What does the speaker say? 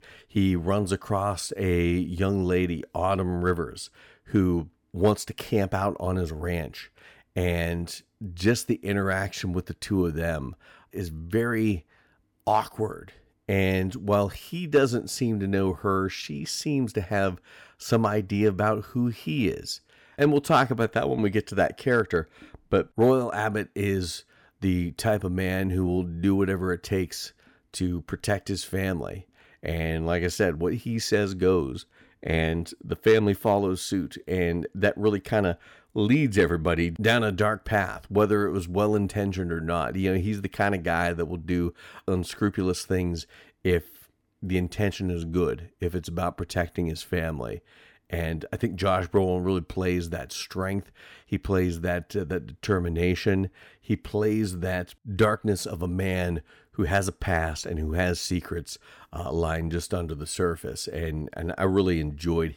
He runs across a young lady, Autumn Rivers, who wants to camp out on his ranch. And just the interaction with the two of them is very awkward. And while he doesn't seem to know her, she seems to have some idea about who he is. And we'll talk about that when we get to that character. But Royal Abbott is the type of man who will do whatever it takes to protect his family and like i said what he says goes and the family follows suit and that really kind of leads everybody down a dark path whether it was well-intentioned or not you know he's the kind of guy that will do unscrupulous things if the intention is good if it's about protecting his family and I think Josh Brolin really plays that strength. He plays that uh, that determination. He plays that darkness of a man who has a past and who has secrets uh, lying just under the surface. And and I really enjoyed